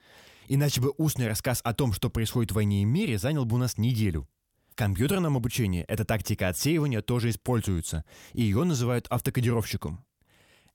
Иначе бы устный рассказ о том, что происходит в войне и мире, занял бы у нас неделю. В компьютерном обучении эта тактика отсеивания тоже используется, и ее называют автокодировщиком.